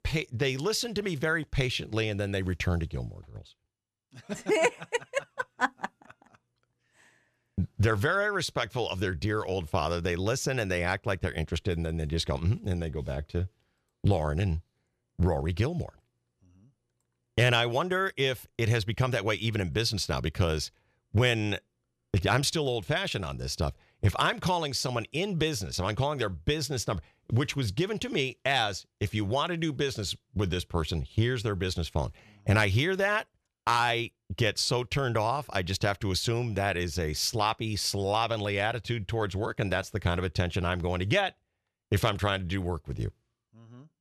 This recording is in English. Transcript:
pa- they listen to me very patiently and then they return to Gilmore Girls. they're very respectful of their dear old father. They listen and they act like they're interested and then they just go, mm-hmm, and they go back to Lauren and Rory Gilmore. Mm-hmm. And I wonder if it has become that way even in business now because when I'm still old fashioned on this stuff. If I'm calling someone in business, if I'm calling their business number, which was given to me as if you want to do business with this person, here's their business phone. And I hear that, I get so turned off. I just have to assume that is a sloppy, slovenly attitude towards work, and that's the kind of attention I'm going to get if I'm trying to do work with you.